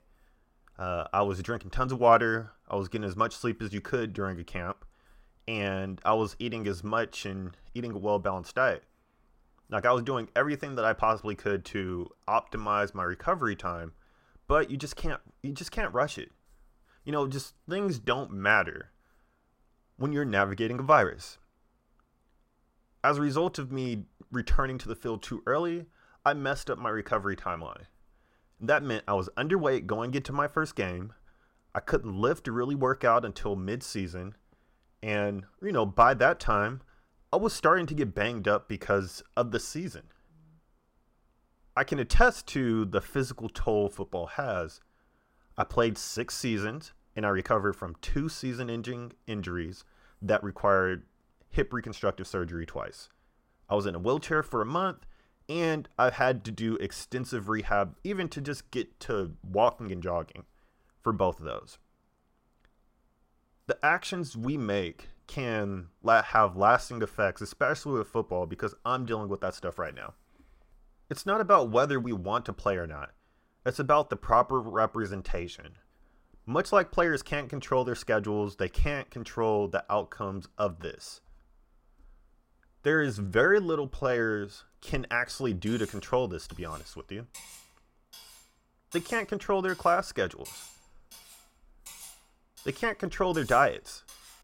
Uh, I was drinking tons of water. I was getting as much sleep as you could during a camp. And I was eating as much and eating a well balanced diet. Like I was doing everything that I possibly could to optimize my recovery time. But you just can't you just can't rush it. You know, just things don't matter when you're navigating a virus. As a result of me returning to the field too early, I messed up my recovery timeline. That meant I was underweight going into my first game, I couldn't lift to really work out until mid-season. And you know, by that time, I was starting to get banged up because of the season. I can attest to the physical toll football has. I played 6 seasons and I recovered from two season-ending injuries that required hip reconstructive surgery twice. I was in a wheelchair for a month and I've had to do extensive rehab even to just get to walking and jogging for both of those. The actions we make can la- have lasting effects, especially with football because I'm dealing with that stuff right now. It's not about whether we want to play or not. It's about the proper representation. Much like players can't control their schedules, they can't control the outcomes of this. There is very little players can actually do to control this, to be honest with you. They can't control their class schedules. They can't control their diets.